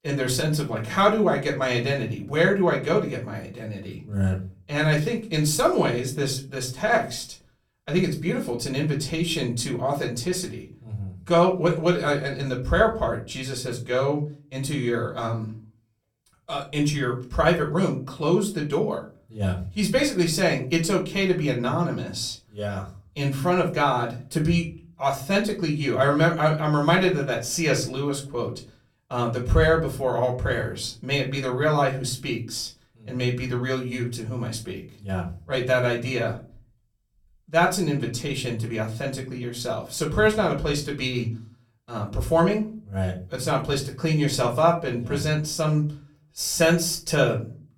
in their sense of like, how do I get my identity? Where do I go to get my identity? Right. And I think, in some ways, this this text, I think it's beautiful. It's an invitation to authenticity. Mm-hmm. Go what, what in the prayer part, Jesus says, go into your um, uh, into your private room, close the door. Yeah, he's basically saying it's okay to be anonymous. Yeah, in front of God, to be authentically you. I remember I'm reminded of that C.S. Lewis quote: uh, "The prayer before all prayers, may it be the real I who speaks." And may it be the real you to whom I speak. Yeah, right. That idea—that's an invitation to be authentically yourself. So prayer is not a place to be uh, performing. Right. It's not a place to clean yourself up and yeah. present some sense to